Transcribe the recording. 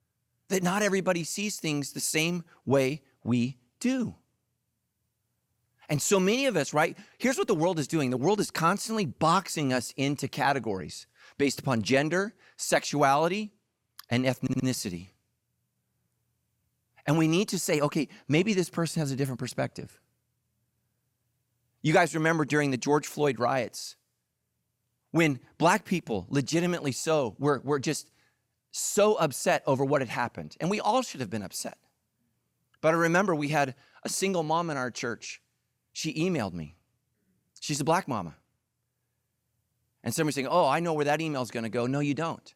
that not everybody sees things the same way we do. And so many of us, right? Here's what the world is doing the world is constantly boxing us into categories based upon gender, sexuality, and ethnicity. And we need to say, okay, maybe this person has a different perspective. You guys remember during the George Floyd riots when black people, legitimately so, were, were just so upset over what had happened. And we all should have been upset. But I remember we had a single mom in our church. She emailed me. She's a black mama. And somebody's saying, oh, I know where that email's gonna go. No, you don't,